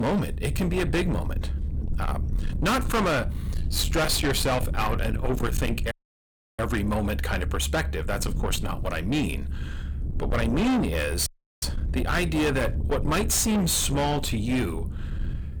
moment. it can be a big moment uh, not from a stress yourself out and overthink every moment kind of perspective. that's of course not what I mean, but what I mean is... The idea that what might seem small to you